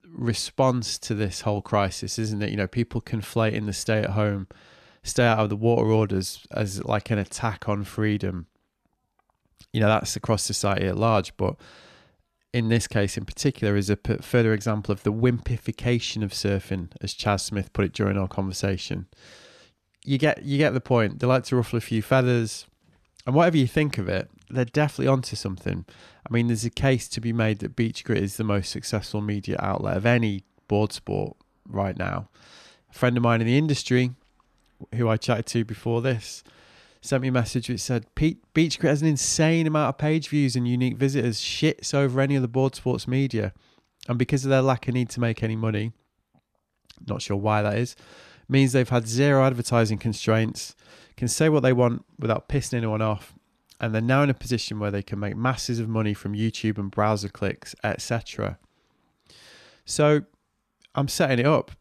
Response to this whole crisis, isn't it? You know, people conflate in the stay-at-home, stay out of the water orders as like an attack on freedom. You know, that's across society at large. But in this case, in particular, is a further example of the wimpification of surfing, as Chas Smith put it during our conversation. You get, you get the point. They like to ruffle a few feathers, and whatever you think of it. They're definitely onto something. I mean, there's a case to be made that Beach Grit is the most successful media outlet of any board sport right now. A friend of mine in the industry, who I chatted to before this, sent me a message which said, Beach Grit has an insane amount of page views and unique visitors, shits over any of the board sports media. And because of their lack of need to make any money, not sure why that is, means they've had zero advertising constraints, can say what they want without pissing anyone off. And they're now in a position where they can make masses of money from YouTube and browser clicks, etc. So I'm setting it up.